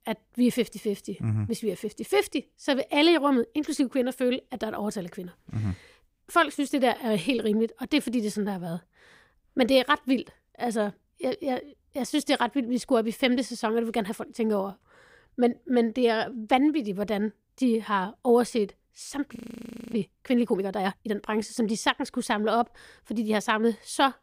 at vi er 50-50. Mm-hmm. Hvis vi er 50-50, så vil alle i rummet, inklusive kvinder, føle, at der er et overtal af kvinder. Mm-hmm. Folk synes, det der er helt rimeligt, og det er, fordi det er sådan der har været. Men det er ret vildt. Altså, jeg, jeg, jeg synes, det er ret vildt, vi skulle op i femte sæson, og det vil gerne have folk tænke over. Men, men det er vanvittigt, hvordan de har overset samtlige kvindelige komikere, der er i den branche, som de sagtens kunne samle op, fordi de har samlet så